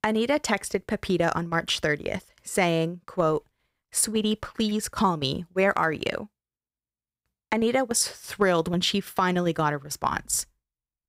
anita texted pepita on march 30th saying quote sweetie please call me where are you anita was thrilled when she finally got a response